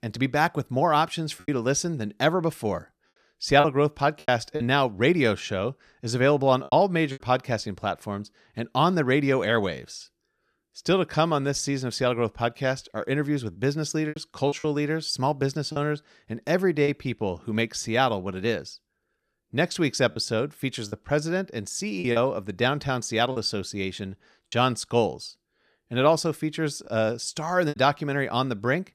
and to be back with more options for you to listen than ever before. seattle growth podcast and now radio show is available on all major podcasting platforms and on the radio airwaves. still to come on this season of seattle growth podcast are interviews with business leaders, cultural leaders, small business owners, and everyday people who make seattle what it is. Next week's episode features the president and CEO of the Downtown Seattle Association, John Scholes. And it also features a star in the documentary On the Brink,